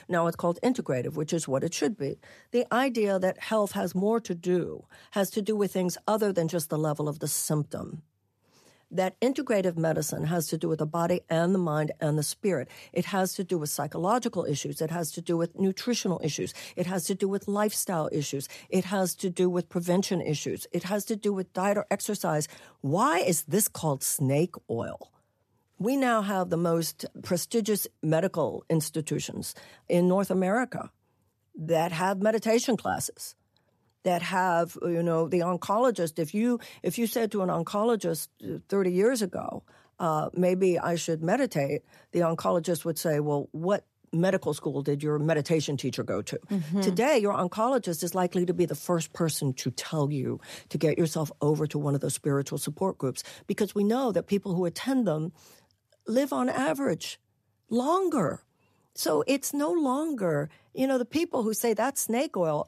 Now it's called integrative, which is what it should be. The idea that health has more to do has to do with things other than just the level of the symptom. That integrative medicine has to do with the body and the mind and the spirit. It has to do with psychological issues. It has to do with nutritional issues. It has to do with lifestyle issues. It has to do with prevention issues. It has to do with diet or exercise. Why is this called snake oil? We now have the most prestigious medical institutions in North America that have meditation classes. That have you know the oncologist. If you if you said to an oncologist thirty years ago, uh, maybe I should meditate. The oncologist would say, "Well, what medical school did your meditation teacher go to?" Mm-hmm. Today, your oncologist is likely to be the first person to tell you to get yourself over to one of those spiritual support groups because we know that people who attend them. Live on average longer. So it's no longer, you know, the people who say that's snake oil,